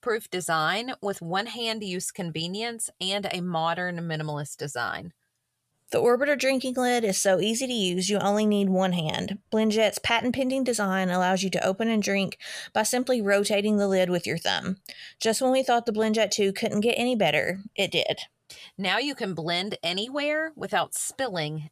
proof design with one hand use convenience and a modern minimalist design. The Orbiter drinking lid is so easy to use, you only need one hand. BlendJet's patent pending design allows you to open and drink by simply rotating the lid with your thumb. Just when we thought the BlendJet 2 couldn't get any better, it did. Now you can blend anywhere without spilling